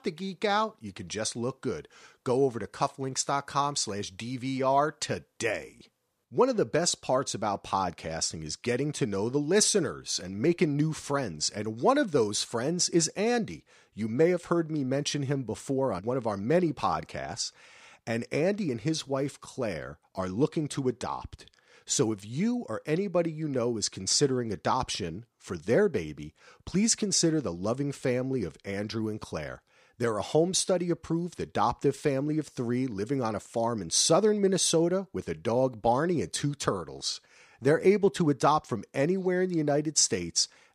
to geek out you can just look good go over to cufflinks.com slash dvr today. one of the best parts about podcasting is getting to know the listeners and making new friends and one of those friends is andy you may have heard me mention him before on one of our many podcasts and andy and his wife claire are looking to adopt so if you or anybody you know is considering adoption. For their baby, please consider the loving family of Andrew and Claire. They're a home study approved adoptive family of three, living on a farm in southern Minnesota with a dog, Barney, and two turtles. They're able to adopt from anywhere in the United States